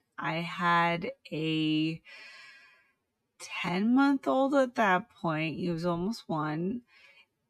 I had a ten-month-old at that point. He was almost one,